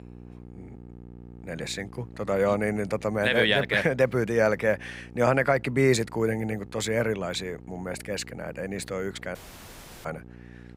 neljäs sinkku tuota joo, niin, niin tuota de- dep- jälkeen. Niin onhan ne kaikki biisit kuitenkin niin kuin tosi erilaisia mun mielestä keskenään, että ei niistä ole yksikään samanlainen.